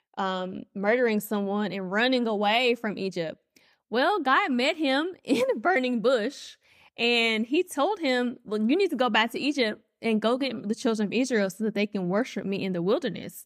um murdering someone and running away from egypt well god met him in a burning bush and he told him well you need to go back to egypt and go get the children of israel so that they can worship me in the wilderness